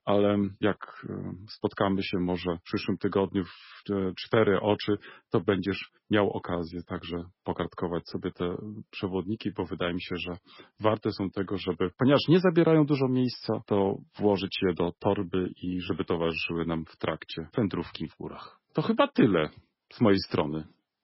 ale jak spotkamy się może w przyszłym tygodniu w cztery oczy, to będziesz miał okazję także pokartkować sobie te przewodniki, bo wydaje mi się, że warte są tego, żeby, ponieważ nie zabierają dużo miejsca, to włożyć je do torby i żeby towarzyszyły nam w trakcie wędrówki w górach. To no chyba tyle z mojej strony.